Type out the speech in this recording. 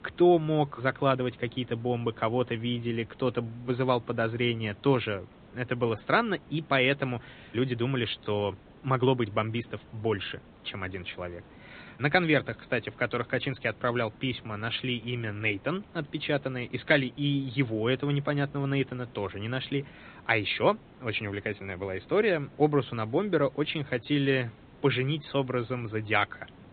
кто мог закладывать какие-то бомбы, кого-то видели, кто-то вызывал подозрения, тоже это было странно, и поэтому люди думали, что могло быть бомбистов больше чем один человек. На конвертах, кстати, в которых Качинский отправлял письма, нашли имя Нейтон отпечатанное. Искали и его, этого непонятного Нейтона, тоже не нашли. А еще, очень увлекательная была история, образу на бомбера очень хотели поженить с образом зодиака.